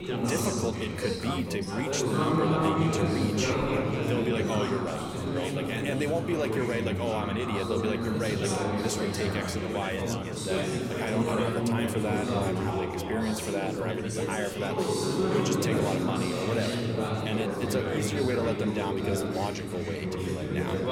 difficult it could be to breach the number that they need to reach they'll be like oh you're right right like and, and they won't be like you're right like oh i'm an idiot they'll be like you're right like this would take x and y and z and z like I don't I don't have the time for that, or I don't have the experience for that, or I would need to hire for that. Like it would just take a lot of money or whatever. And it, it's an easier way to let them down because it's a logical way to be let down,